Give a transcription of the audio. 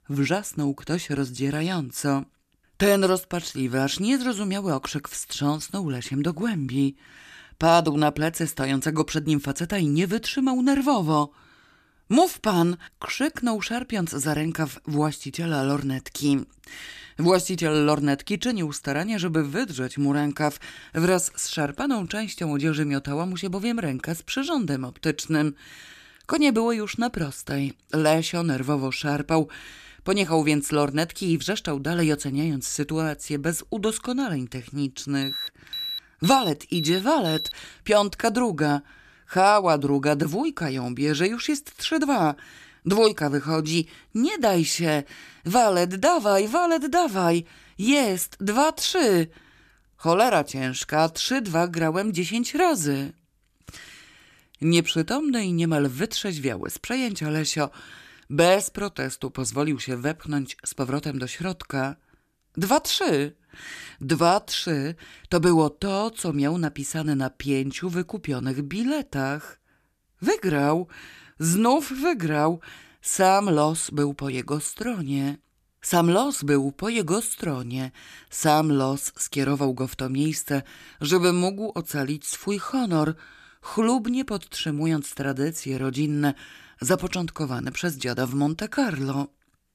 wrzasnął ktoś rozdzierająco. Ten rozpaczliwy aż niezrozumiały okrzyk wstrząsnął lesiem do głębi. Padł na plecy stojącego przed nim faceta i nie wytrzymał nerwowo. – Mów pan! – krzyknął, szarpiąc za rękaw właściciela lornetki. Właściciel lornetki czynił staranie, żeby wydrzeć mu rękaw. Wraz z szarpaną częścią odzieży miotała mu się bowiem ręka z przyrządem optycznym. Konie było już na prostej. Lesio nerwowo szarpał. Poniechał więc lornetki i wrzeszczał dalej, oceniając sytuację bez udoskonaleń technicznych. – Walet idzie, walet! Piątka druga! – hała druga, dwójka ją bierze, już jest trzy dwa, dwójka wychodzi, nie daj się, walet dawaj, walet dawaj, jest dwa, trzy. Cholera ciężka, trzy, dwa grałem dziesięć razy. Nieprzytomny i niemal wytrzeźwiały z przejęcia Lesio, bez protestu pozwolił się wepchnąć z powrotem do środka. Dwa, trzy. Dwa, trzy to było to, co miał napisane na pięciu wykupionych biletach. Wygrał znów wygrał. Sam los był po jego stronie. Sam los był po jego stronie. Sam los skierował go w to miejsce, żeby mógł ocalić swój honor, chlubnie podtrzymując tradycje rodzinne, zapoczątkowane przez dziada w Monte Carlo.